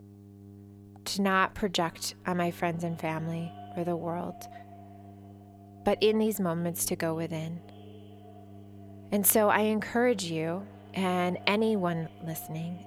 to not project on my friends and family or the world, but in these moments to go within. And so I encourage you. And anyone listening,